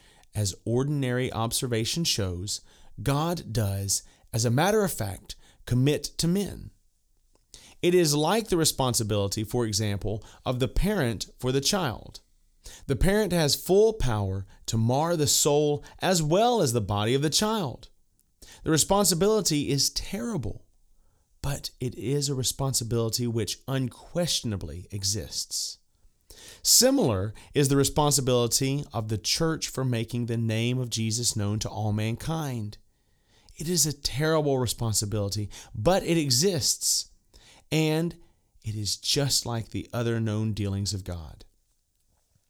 as ordinary observation shows, God does, as a matter of fact, commit to men. It is like the responsibility, for example, of the parent for the child. The parent has full power to mar the soul as well as the body of the child. The responsibility is terrible, but it is a responsibility which unquestionably exists. Similar is the responsibility of the church for making the name of Jesus known to all mankind. It is a terrible responsibility, but it exists, and it is just like the other known dealings of God.